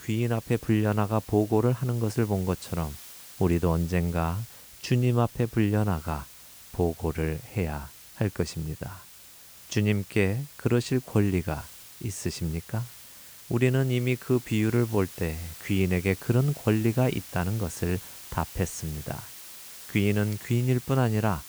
앞에 불려나가 보고를 하는 것을 본 것처럼 우리도 언젠가 주님 앞에 불려나가 보고를 해야 할 것입니다. 주님께 그러실 권리가 있으십니까? 우리는 이미 그 비유를 볼때 귀인에게 그런 권리가 있다는 것을 답했습니다. 귀인은 귀인일 뿐 아니라